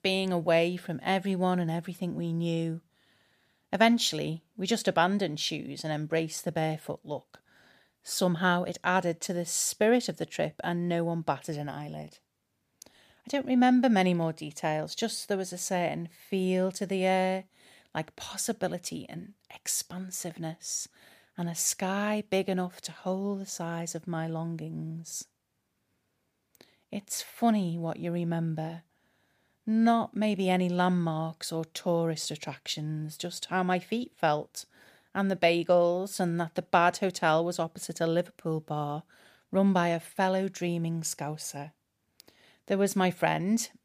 being away from everyone and everything we knew. Eventually, we just abandoned shoes and embraced the barefoot look somehow it added to the spirit of the trip and no one batted an eyelid i don't remember many more details just there was a certain feel to the air like possibility and expansiveness and a sky big enough to hold the size of my longings it's funny what you remember not maybe any landmarks or tourist attractions just how my feet felt and the bagels, and that the bad hotel was opposite a Liverpool bar run by a fellow dreaming scouser. There was my friend,